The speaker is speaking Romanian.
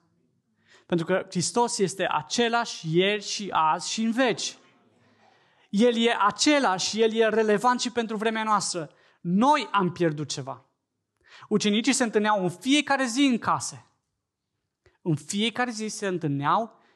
Pentru că Hristos este același ieri și azi și în veci. El e același, el e relevant și pentru vremea noastră. Noi am pierdut ceva. Ucenicii se întâlneau în fiecare zi în case. În fiecare zi se întâlneau